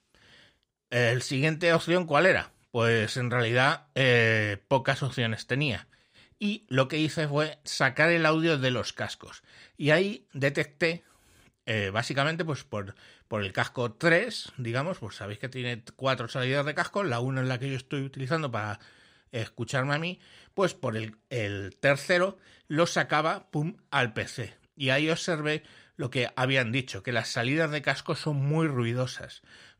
¿El eh, siguiente opción cuál era? Pues en realidad eh, pocas opciones tenía. Y lo que hice fue sacar el audio de los cascos. Y ahí detecté, eh, básicamente, pues por, por el casco 3, digamos, pues sabéis que tiene cuatro salidas de casco, La una es la que yo estoy utilizando para escucharme a mí. Pues por el, el tercero lo sacaba, pum, al PC. Y ahí observé lo que habían dicho: que las salidas de cascos son muy ruidosas.